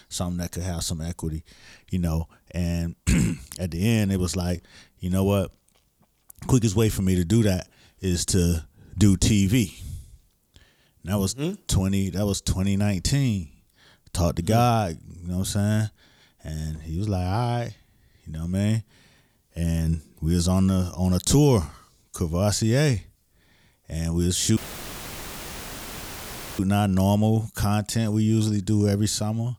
something that could have some equity you know and at the end it was like you know what quickest way for me to do that is to do tv and that was mm-hmm. 20 that was 2019 talk to god you know what i'm saying and he was like all right you know what i mean and we was on the on a tour and we were shooting our normal content we usually do every summer